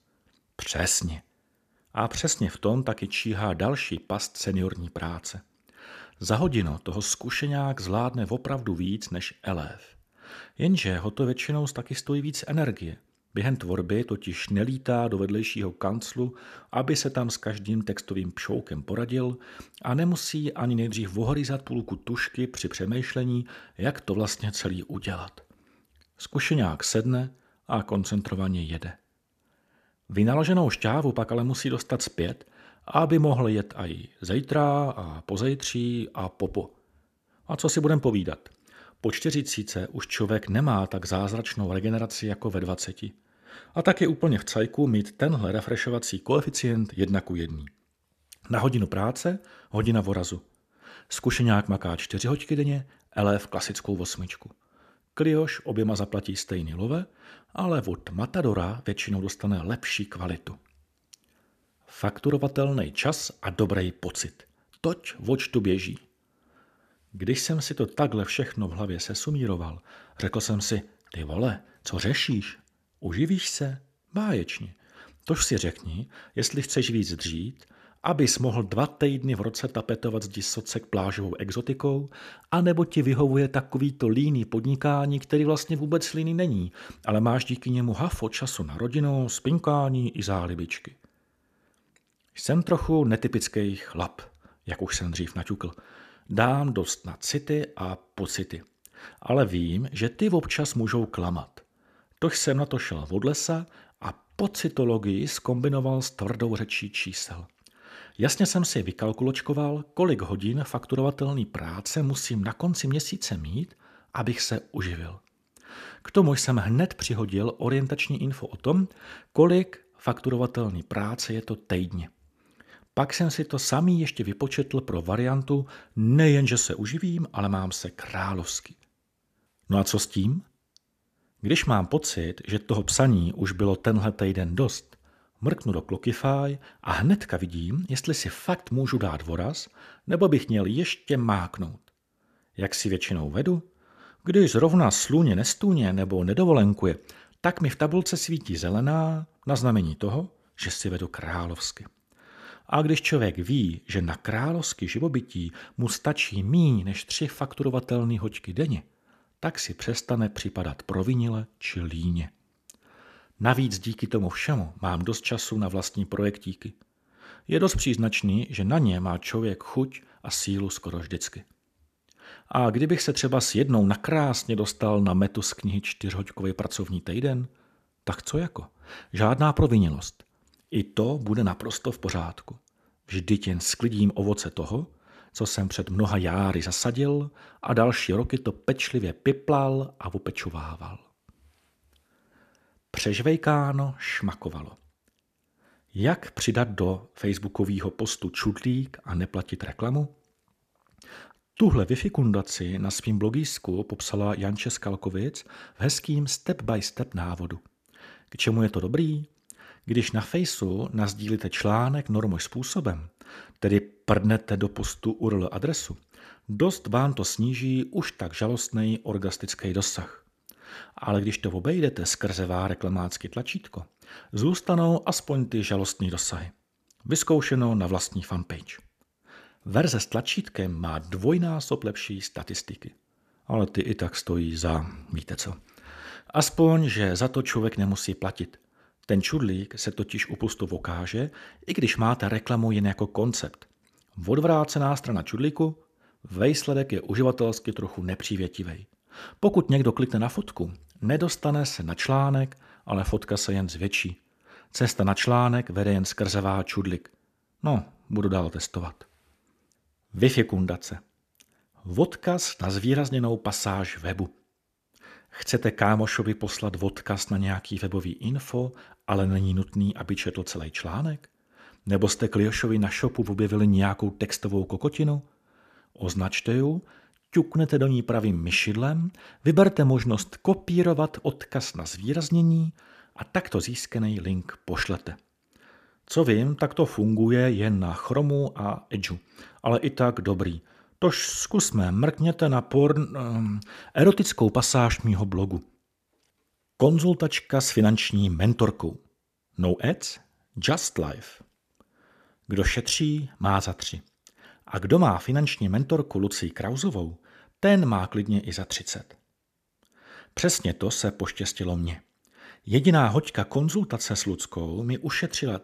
Přesně, a přesně v tom taky číhá další past seniorní práce. Za hodinu toho zkušeněk zvládne opravdu víc než elév. Jenže ho to většinou taky stojí víc energie. Během tvorby totiž nelítá do vedlejšího kanclu, aby se tam s každým textovým pšoukem poradil a nemusí ani nejdřív za půlku tušky při přemýšlení, jak to vlastně celý udělat. Zkušenák sedne a koncentrovaně jede. Vynaloženou šťávu pak ale musí dostat zpět, aby mohl jet aj zejtra a pozejtří a popo. A co si budem povídat? Po čtyřicíce už člověk nemá tak zázračnou regeneraci jako ve dvaceti. A tak je úplně v cajku mít tenhle refreshovací koeficient jedna ku jední. Na hodinu práce, hodina vorazu. jak maká čtyři hodky denně, ale klasickou osmičku. Klioš oběma zaplatí stejný love, ale vod Matadora většinou dostane lepší kvalitu. Fakturovatelný čas a dobrý pocit. Toť voč tu běží. Když jsem si to takhle všechno v hlavě sesumíroval, řekl jsem si, ty vole, co řešíš? Uživíš se? Báječně. Tož si řekni, jestli chceš víc dřít, abys mohl dva týdny v roce tapetovat zdi socek plážovou exotikou, anebo ti vyhovuje takovýto líný podnikání, který vlastně vůbec líný není, ale máš díky němu hafo času na rodinu, spinkání i zálibičky. Jsem trochu netypický chlap, jak už jsem dřív načukl, Dám dost na city a pocity. Ale vím, že ty občas můžou klamat. Tož jsem na to šel od lesa a pocitologii skombinoval s tvrdou řečí čísel. Jasně jsem si vykalkuločkoval, kolik hodin fakturovatelný práce musím na konci měsíce mít, abych se uživil. K tomu jsem hned přihodil orientační info o tom, kolik fakturovatelný práce je to týdně. Pak jsem si to samý ještě vypočetl pro variantu nejen, že se uživím, ale mám se královsky. No a co s tím? Když mám pocit, že toho psaní už bylo tenhle týden dost, mrknu do Clockify a hnedka vidím, jestli si fakt můžu dát voraz, nebo bych měl ještě máknout. Jak si většinou vedu? Když zrovna sluně nestůně nebo nedovolenkuje, tak mi v tabulce svítí zelená na znamení toho, že si vedu královsky. A když člověk ví, že na královský živobytí mu stačí míň než tři fakturovatelné hočky denně, tak si přestane připadat provinile či líně. Navíc díky tomu všemu mám dost času na vlastní projektíky. Je dost příznačný, že na ně má člověk chuť a sílu skoro vždycky. A kdybych se třeba s jednou nakrásně dostal na metu z knihy čtyřhoďkový pracovní týden, tak co jako? Žádná provinilost. I to bude naprosto v pořádku. Vždyť jen sklidím ovoce toho, co jsem před mnoha járy zasadil a další roky to pečlivě piplal a upečovával. Přežvejkáno šmakovalo. Jak přidat do Facebookového postu čudlík a neplatit reklamu? Tuhle vyfikundaci na svém blogísku popsala Janče Skalkovic v hezkým step-by-step step návodu. K čemu je to dobrý? Když na faceu nazdílíte článek normoj způsobem, tedy prdnete do postu URL adresu, dost vám to sníží už tak žalostný orgastický dosah ale když to obejdete skrze vá reklamácky tlačítko, zůstanou aspoň ty žalostní dosahy. Vyzkoušeno na vlastní fanpage. Verze s tlačítkem má dvojnásob lepší statistiky. Ale ty i tak stojí za, víte co. Aspoň, že za to člověk nemusí platit. Ten čudlík se totiž upustu okáže, i když máte reklamu jen jako koncept. Odvrácená strana čudlíku, výsledek je uživatelsky trochu nepřívětivý. Pokud někdo klikne na fotku, nedostane se na článek, ale fotka se jen zvětší. Cesta na článek vede jen skrzevá čudlik. No, budu dál testovat. Vyfekundace. Vodkaz na zvýrazněnou pasáž webu. Chcete kámošovi poslat vodkaz na nějaký webový info, ale není nutný, aby četl celý článek? Nebo jste kliošovi na shopu objevili nějakou textovou kokotinu? Označte ju ťuknete do ní pravým myšidlem, vyberte možnost kopírovat odkaz na zvýraznění a takto získaný link pošlete. Co vím, tak to funguje jen na Chromu a Edgeu, ale i tak dobrý. Tož zkusme, mrkněte na porn, erotickou pasáž mýho blogu. Konzultačka s finanční mentorkou. No ads, just life. Kdo šetří, má za tři. A kdo má finanční mentorku Lucí Krauzovou, ten má klidně i za 30. Přesně to se poštěstilo mě. Jediná hoďka konzultace s Luckou mi ušetřila